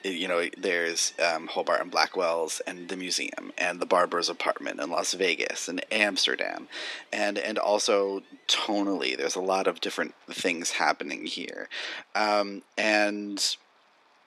you know there's um Hobart and Blackwell's and the museum and the barber's apartment in las Vegas and amsterdam and and also tonally, there's a lot of different things happening here um and